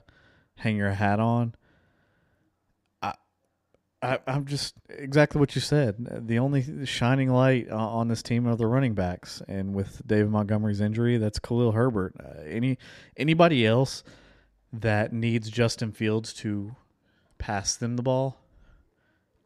hang your hat on. I, I, I'm just exactly what you said. The only shining light on this team are the running backs, and with David Montgomery's injury, that's Khalil Herbert. Uh, any anybody else that needs Justin Fields to pass them the ball,